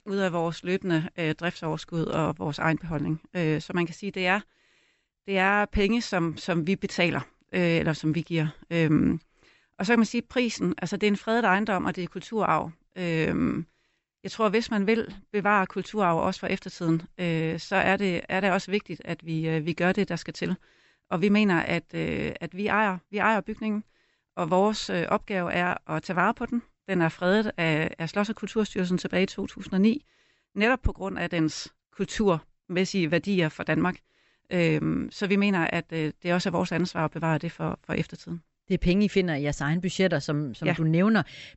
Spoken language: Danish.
ud af vores løbende øh, driftsoverskud og vores egen beholdning. Øh, så man kan sige det er det er penge, som, som vi betaler øh, eller som vi giver. Øh, og så kan man sige prisen. Altså det er en fredet ejendom og det er kulturarv. Øh, jeg tror, hvis man vil bevare kulturarv også for eftertiden, øh, så er det er det også vigtigt, at vi, øh, vi gør det der skal til. Og vi mener, at, øh, at vi ejer vi ejer bygningen og vores øh, opgave er at tage vare på den. Den er fredet af Slås- og Kulturstyrelsen tilbage i 2009, netop på grund af dens kulturmæssige værdier for Danmark. Så vi mener, at det også er vores ansvar at bevare det for eftertiden. Det er penge, I finder i jeres egen budgetter, som, som ja. du nævner.